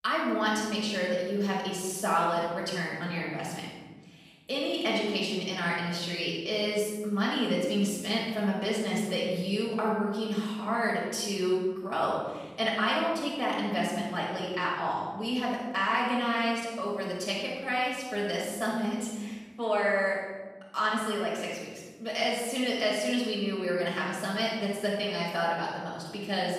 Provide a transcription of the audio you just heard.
I want to make sure that you have a solid return on your investment. Any education in our industry is money that's being spent from a business that you are working hard to grow. And I don't take that investment lightly at all. We have agonized over the ticket price for this summit for honestly like six weeks. But as soon as as soon as we knew we were gonna have a summit, that's the thing I've thought about the most because